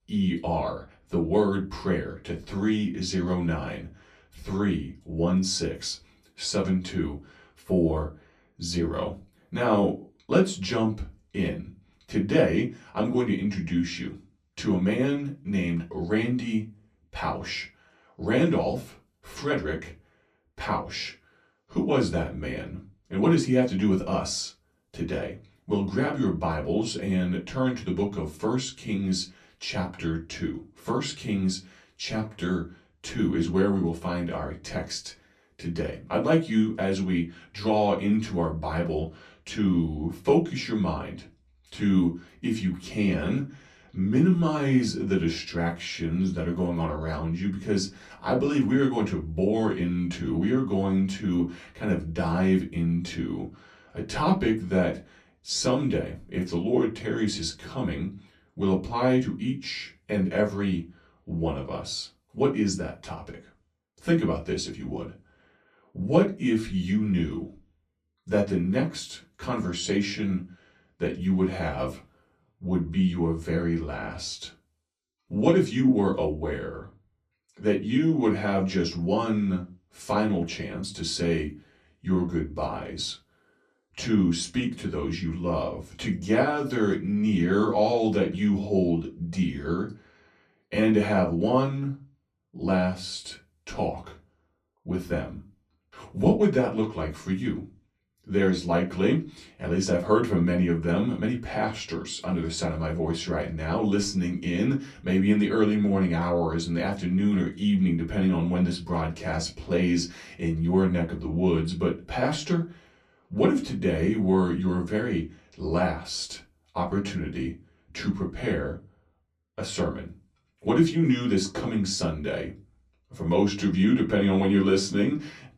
e r the word prayer to 309 Three one six seven two four zero. Now let's jump in. Today I'm going to introduce you to a man named Randy Pausch, Randolph Frederick Pausch. Who was that man, and what does he have to do with us today? Well, grab your Bibles and turn to the Book of First Kings, Chapter Two. First Kings, Chapter. Is where we will find our text today. I'd like you, as we draw into our Bible, to focus your mind to, if you can, minimize the distractions that are going on around you, because I believe we are going to bore into, we are going to kind of dive into a topic that someday, if the Lord tarries his coming, will apply to each and every one of us. What is that topic? Think about this, if you would. What if you knew that the next conversation that you would have would be your very last? What if you were aware that you would have just one final chance to say your goodbyes, to speak to those you love, to gather near all that you hold dear, and to have one? Last talk with them. What would that look like for you? There is likely, at least I've heard from many of them, many pastors under the sound of my voice right now, listening in, maybe in the early morning hours, in the afternoon or evening, depending on when this broadcast plays in your neck of the woods. But, Pastor, what if today were your very last opportunity to prepare a sermon? what if you knew this coming sunday for most of you depending on when you're listening